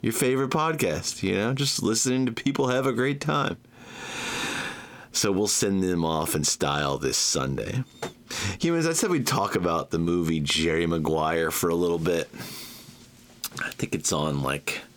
your favorite podcast, you know, just listening to people have a great time. So we'll send them off in style this Sunday. He you was, know, I said we'd talk about the movie Jerry Maguire for a little bit. I think it's on, like,